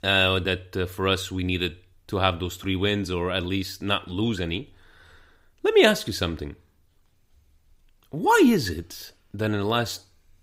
uh, that uh, for us we needed to have those three wins or at least not lose any. Let me ask you something. Why is it that in the last